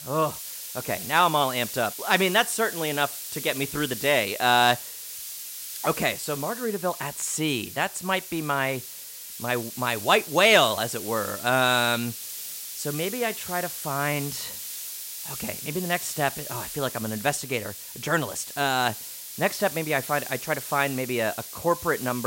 Oh okay, now I'm all amped up. I mean, that's certainly enough to get me through the day. Uh okay, so Margaritaville at sea. That might be my my my white whale, as it were. Um so maybe I try to find. Okay, maybe the next step Oh, I feel like I'm an investigator, a journalist. Uh next step maybe I find I try to find maybe a, a corporate